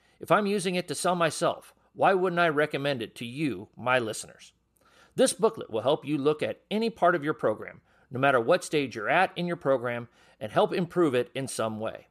If I'm using it to sell myself, why wouldn't I recommend it to you, my listeners? This booklet will help you look at any part of your program, no matter what stage you're at in your program, and help improve it in some way.